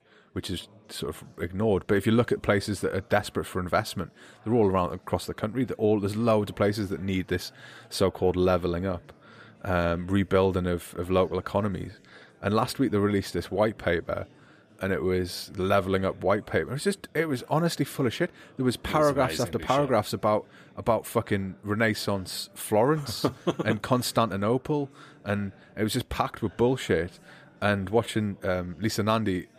which is sort of ignored. but if you look at places that are desperate for investment, they're all around across the country. all there's loads of places that need this so-called levelling up, um, rebuilding of, of local economies. and last week they released this white paper. And it was leveling up white paper. It was just—it was honestly full of shit. There was paragraphs was after paragraphs shit. about about fucking Renaissance Florence and Constantinople, and it was just packed with bullshit. And watching um, Lisa Nandy